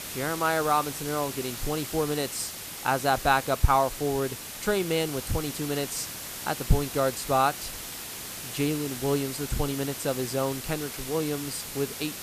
Jeremiah Robinson Earl getting 24 minutes as that backup power forward. Trey Mann with 22 minutes at the point guard spot. Jalen Williams with 20 minutes of his own. Kenrich Williams with